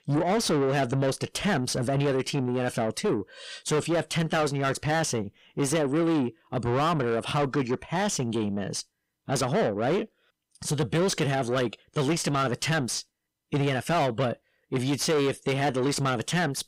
you also will have the most attempts of any other team in the NFL too. So if you have ten thousand yards passing, is that really a barometer of how good your passing game is as a whole? Right. So the Bills could have like the least amount of attempts. In the NFL, but if you'd say if they had the least amount of attempts,